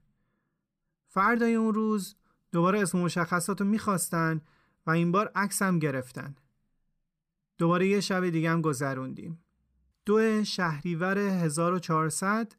فردای اون روز دوباره اسم مشخصات رو میخواستن و این بار عکس هم گرفتن. دوباره یه شب دیگه هم گذروندیم. دو شهریور 1400